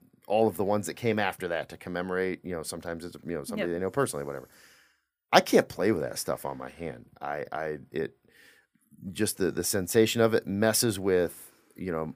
all of the ones that came after that to commemorate you know sometimes it's you know somebody yep. they know personally whatever I can't play with that stuff on my hand. I, I it just the, the sensation of it messes with, you know,